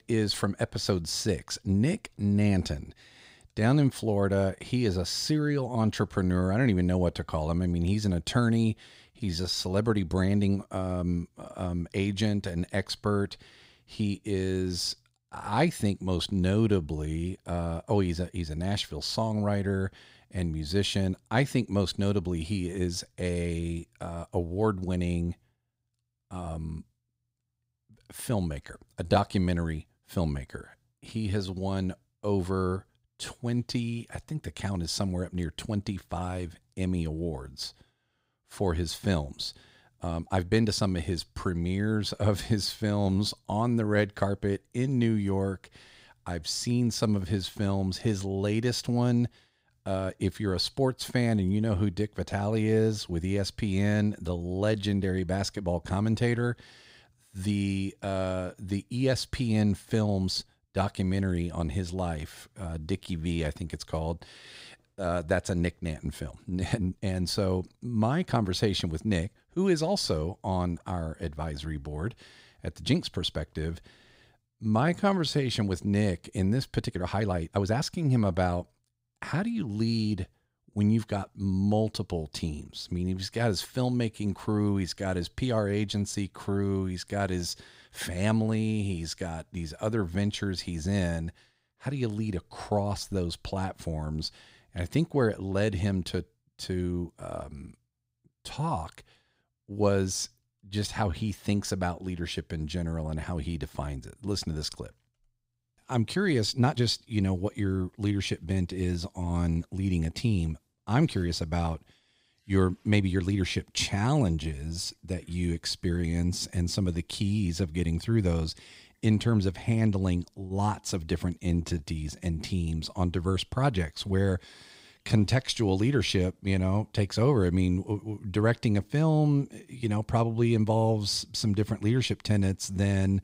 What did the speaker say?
is from episode six Nick Nanton, down in Florida. He is a serial entrepreneur. I don't even know what to call him. I mean, he's an attorney, he's a celebrity branding um, um, agent and expert. He is, I think, most notably. Uh, oh, he's a he's a Nashville songwriter and musician. I think most notably, he is a uh, award winning um, filmmaker, a documentary filmmaker. He has won over twenty. I think the count is somewhere up near twenty five Emmy awards for his films. Um, I've been to some of his premieres of his films on the red carpet in New York. I've seen some of his films. His latest one, uh, if you're a sports fan and you know who Dick Vitale is with ESPN, the legendary basketball commentator, the, uh, the ESPN films documentary on his life, uh, Dickie V, I think it's called, uh, that's a Nick Nanton film. And, and so my conversation with Nick, who is also on our advisory board at the jinx perspective. my conversation with nick in this particular highlight, i was asking him about how do you lead when you've got multiple teams? i mean, he's got his filmmaking crew, he's got his pr agency crew, he's got his family, he's got these other ventures he's in. how do you lead across those platforms? and i think where it led him to, to um, talk, was just how he thinks about leadership in general and how he defines it. Listen to this clip. I'm curious not just, you know, what your leadership bent is on leading a team. I'm curious about your maybe your leadership challenges that you experience and some of the keys of getting through those in terms of handling lots of different entities and teams on diverse projects where contextual leadership, you know, takes over. I mean, directing a film, you know, probably involves some different leadership tenets than,